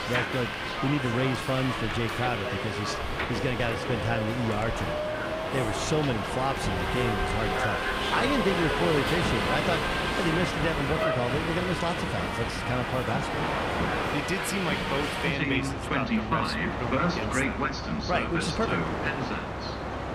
we need to raise funds for Jay Crowder because he's he's gonna got to spend time in the ER today. There were so many flops in that game; it was hard to tell. I didn't think it was poorly officiated. I thought, yeah, they missed the Devin Booker call. They're, they're gonna miss lots of fouls. That's kind of part of basketball. It did seem like both fan bases thought the refs were going against them, right? Which is perfect.